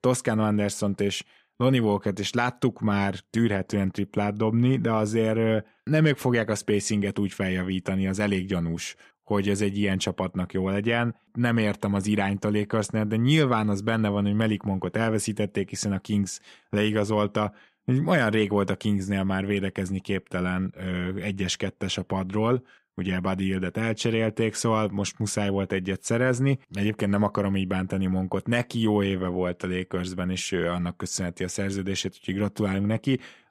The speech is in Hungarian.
Toscano anderson és Lonnie Walkert, is láttuk már tűrhetően triplát dobni, de azért nem ők fogják a spacinget úgy feljavítani, az elég gyanús, hogy ez egy ilyen csapatnak jó legyen. Nem értem az irányt a Lakers-nél, de nyilván az benne van, hogy Melik Monkot elveszítették, hiszen a Kings leigazolta. Olyan rég volt a Kingsnél már védekezni képtelen egyes-kettes a padról, ugye a Buddy Hildet elcserélték, szóval most muszáj volt egyet szerezni. Egyébként nem akarom így bántani Monkot, neki jó éve volt a lakers és ő annak köszönheti a szerződését, úgyhogy gratulálunk neki.